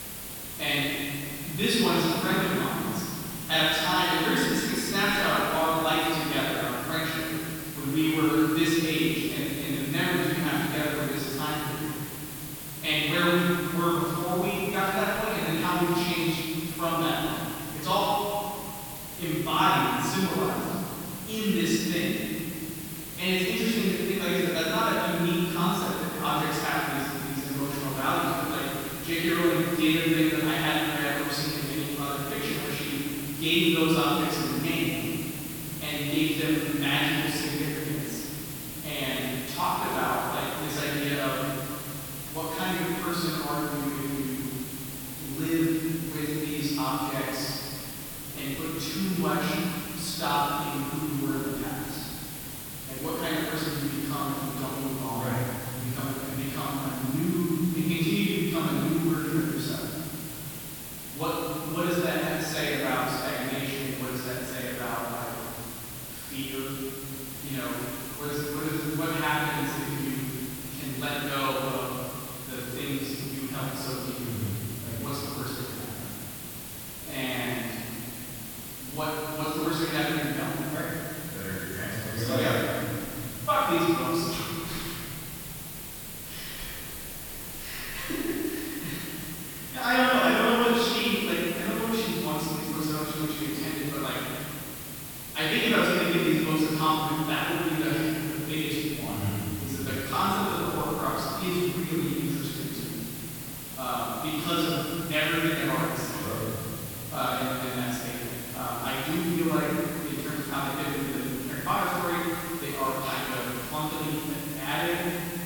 And this one is a friend of mine's at a time, at a very specific snapshot of our life together and our friendship when we were this age and, and the memories we have together from this time period and where we were before we got to that point and then how we've changed from that point. It's all embodied and symbolized in this thing. And it's interesting to think like I said that's not a unique concept that objects have these these emotional values but like JK Rowling did a thing that I hadn't read or seen in any other fiction where she gave those objects a name and gave them magical significance and talked about like this idea of what kind of person are you if you live with these objects and put too much stock in who you were in the past like what kind of person do you become if you don't move on right. and become a, and become a new and continue to become a new version of yourself what what does that say about stagnation what does that say about like fear you know what is what is what happens if you can let go of the things you held so dear mm-hmm. like what's the worst that could happen and what what's the worst that could happen if you don't right it's better to transform your so, life yeah. Fuck these books. now, I don't know. I don't know what she, like, I don't know what she wants in these books. I don't see what she intended, but like, I think if I was going to give these books a compliment, that would be the, the biggest one mm-hmm. is that the concept of the horcrux is really interesting to me. Um, because of everything I've already said, sure. uh, in, in that statement. Um, I do feel like, in terms of how they fit into the Harry Potter story, they are kind of clunkily added.